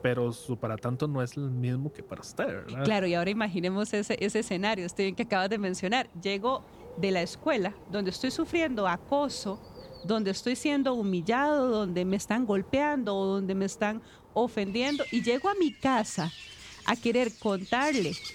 Pero su para tanto no es el mismo que para usted, ¿verdad? Claro. Y ahora imaginemos ese ese escenario, estoy bien que acabas de mencionar, llego de la escuela donde estoy sufriendo acoso donde estoy siendo humillado, donde me están golpeando, donde me están ofendiendo, y llego a mi casa a querer contarle